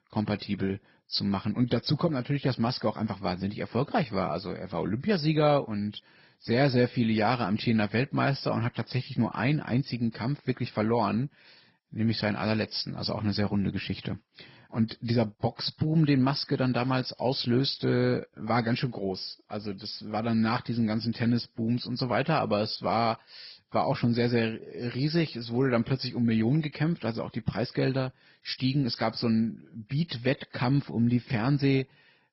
kompatibel zu machen. Und dazu kommt natürlich, dass Maske auch einfach wahnsinnig erfolgreich war. Also er war Olympiasieger und sehr, sehr viele Jahre am Weltmeister und hat tatsächlich nur einen einzigen Kampf wirklich verloren, nämlich seinen allerletzten. Also auch eine sehr runde Geschichte. Und dieser Boxboom, den Maske dann damals auslöste, war ganz schön groß. Also, das war dann nach diesen ganzen Tennisbooms und so weiter, aber es war, war auch schon sehr, sehr riesig. Es wurde dann plötzlich um Millionen gekämpft, also auch die Preisgelder stiegen. Es gab so einen Beat-Wettkampf um die